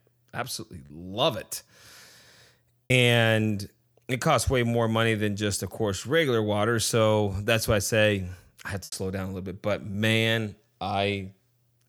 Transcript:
absolutely love it. And it costs way more money than just, of course, regular water. So that's why I say I have to slow down a little bit. But man, I